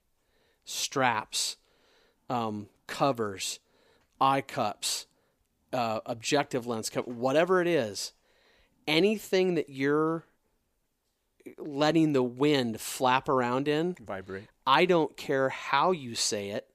straps, um, covers, eye cups, uh, objective lens cup, whatever it is. anything that you're letting the wind flap around in vibrate. I don't care how you say it.